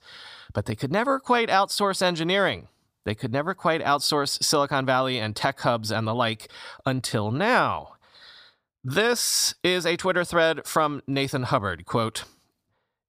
but they could never quite outsource engineering they could never quite outsource silicon valley and tech hubs and the like until now this is a twitter thread from nathan hubbard quote